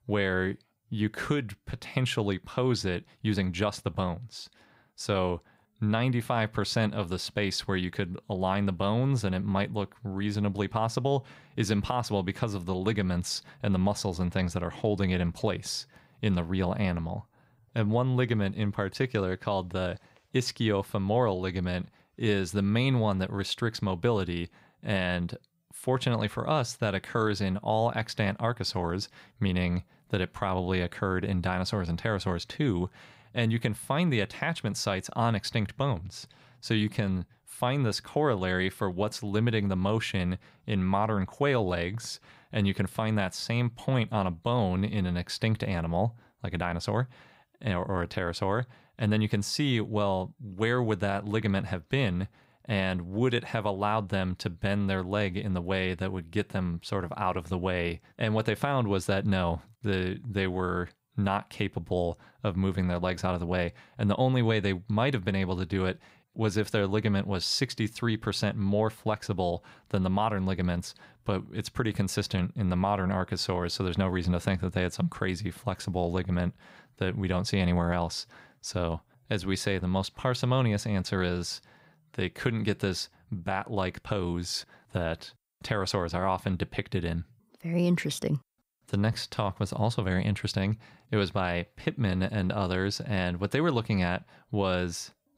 where you could potentially pose it using just the bones. So 95% of the space where you could align the bones and it might look reasonably possible is impossible because of the ligaments and the muscles and things that are holding it in place in the real animal. And one ligament in particular, called the ischiofemoral ligament, is the main one that restricts mobility. And fortunately for us, that occurs in all extant archosaurs, meaning that it probably occurred in dinosaurs and pterosaurs too. And you can find the attachment sites on extinct bones. So you can find this corollary for what's limiting the motion in modern quail legs, and you can find that same point on a bone in an extinct animal, like a dinosaur or a pterosaur, and then you can see, well, where would that ligament have been and would it have allowed them to bend their leg in the way that would get them sort of out of the way? And what they found was that no, the they were. Not capable of moving their legs out of the way. And the only way they might have been able to do it was if their ligament was 63% more flexible than the modern ligaments. But it's pretty consistent in the modern archosaurs, so there's no reason to think that they had some crazy flexible ligament that we don't see anywhere else. So, as we say, the most parsimonious answer is they couldn't get this bat like pose that pterosaurs are often depicted in. Very interesting. The next talk was also very interesting. It was by Pittman and others. And what they were looking at was